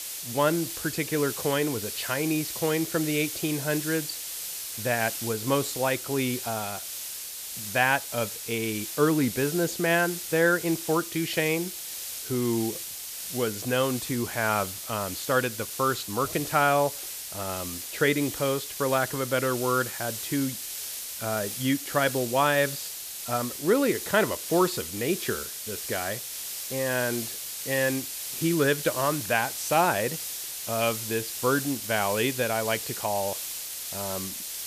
one particular coin was a Chinese coin from the 1800s that was most likely, uh, that of a early businessman there in Fort Duchesne who was known to have, um, started the first mercantile, um, trading post for lack of a better word, had two, uh, Ute tribal wives, um, really a kind of a force of nature, this guy. And, and... He lived on that side of this verdant valley that I like to call um,